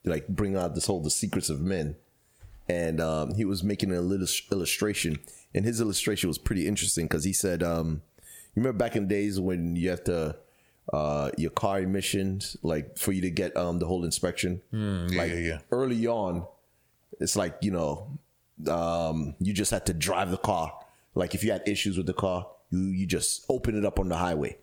Like bring out this whole The Secrets of Men and um he was making a little illustri- illustration and his illustration was pretty interesting because he said um you remember back in the days when you have to uh your car emissions like for you to get um the whole inspection? Mm, yeah, like yeah, yeah. early on, it's like you know, um you just had to drive the car. Like if you had issues with the car, you you just open it up on the highway